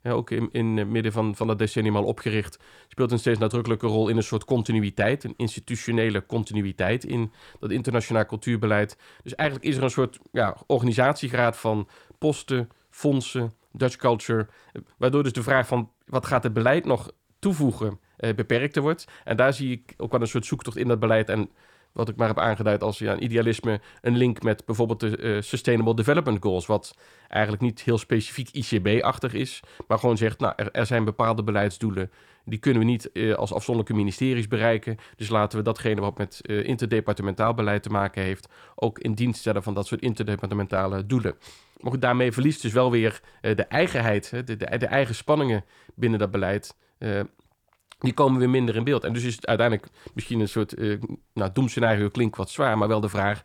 Ook in het midden van, van dat decennium al opgericht, speelt een steeds nadrukkelijke rol in een soort continuïteit, een institutionele continuïteit in dat internationaal cultuurbeleid. Dus eigenlijk is er een soort ja, organisatiegraad van posten, fondsen, Dutch culture. Waardoor dus de vraag van wat gaat het beleid nog toevoegen, eh, beperkter wordt. En daar zie ik ook wel een soort zoektocht in dat beleid. En, wat ik maar heb aangeduid als ja, een idealisme, een link met bijvoorbeeld de uh, Sustainable Development Goals. Wat eigenlijk niet heel specifiek ICB-achtig is, maar gewoon zegt: Nou, er, er zijn bepaalde beleidsdoelen. Die kunnen we niet uh, als afzonderlijke ministeries bereiken. Dus laten we datgene wat met uh, interdepartementaal beleid te maken heeft. ook in dienst stellen van dat soort interdepartementale doelen. Maar daarmee verliest dus wel weer uh, de eigenheid, de, de, de eigen spanningen binnen dat beleid. Uh, die komen weer minder in beeld. En dus is het uiteindelijk misschien een soort eh, nou, doemscenario klinkt wat zwaar, maar wel de vraag: